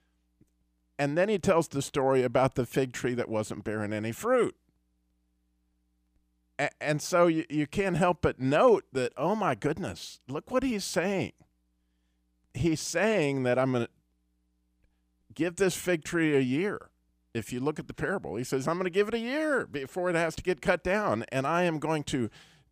And then he tells the story about the fig tree that wasn't bearing any fruit. And so you can't help but note that, oh my goodness, look what he's saying. He's saying that I'm going to. Give this fig tree a year. If you look at the parable, he says, "I'm going to give it a year before it has to get cut down, and I am going to